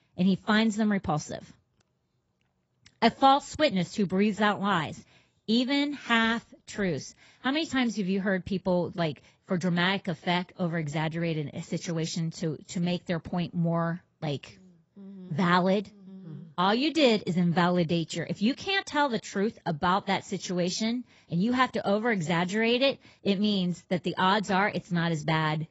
and He finds them repulsive. A false witness who breathes out lies, even half truce. How many times have you heard people like for dramatic effect over exaggerated a situation to, to make their point more like mm-hmm. valid? all you did is invalidate your if you can't tell the truth about that situation and you have to over exaggerate it it means that the odds are it's not as bad